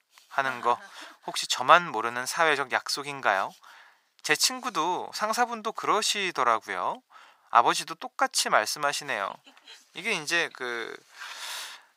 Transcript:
하는 거 혹시 저만 모르는 사회적 약속인가요? 제 친구도 상사분도 그러시더라고요. 아버지도 똑같이 말씀하시네요. 이게 이제 그